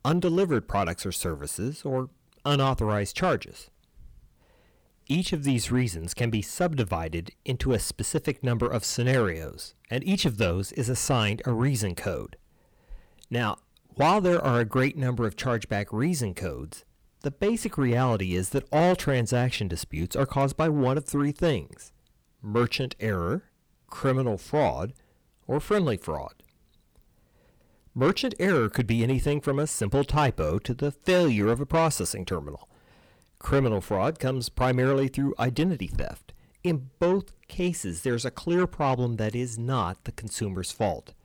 undelivered products or services, or unauthorized charges. Each of these reasons can be subdivided into a specific number of scenarios, and each of those is assigned a reason code. Now, while there are a great number of chargeback reason codes, the basic reality is that all transaction disputes are caused by one of three things merchant error. Criminal fraud or friendly fraud. Merchant error could be anything from a simple typo to the failure of a processing terminal. Criminal fraud comes primarily through identity theft. In both cases, there's a clear problem that is not the consumer's fault,